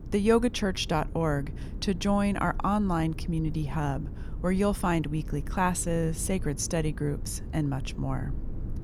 theyogachurch.org to join our online community hub where you'll find weekly classes, sacred study groups, and much more.